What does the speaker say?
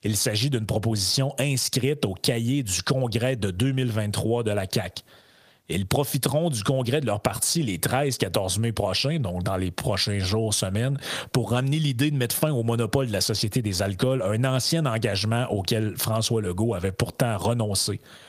Il s'agit d'une proposition inscrite au cahier du congrès de 2023 de la CAQ. Ils profiteront du congrès de leur parti les 13-14 mai prochains, donc dans les prochains jours/semaines, pour ramener l'idée de mettre fin au monopole de la Société des alcools, un ancien engagement auquel François Legault avait pourtant renoncé.